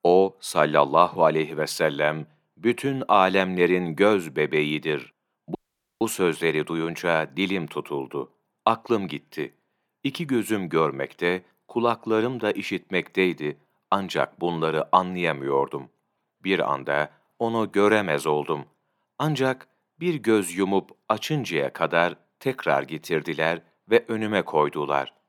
O sallallahu aleyhi ve sellem bütün alemlerin göz bebeğidir. Bu sözleri duyunca dilim tutuldu. Aklım gitti. İki gözüm görmekte, kulaklarım da işitmekteydi. Ancak bunları anlayamıyordum bir anda onu göremez oldum ancak bir göz yumup açıncaya kadar tekrar getirdiler ve önüme koydular